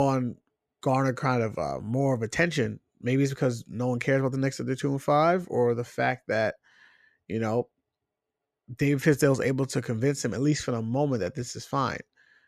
garnered kind of uh more of attention. Maybe it's because no one cares about the Knicks of the two and five, or the fact that, you know, Dave is able to convince him, at least for the moment, that this is fine.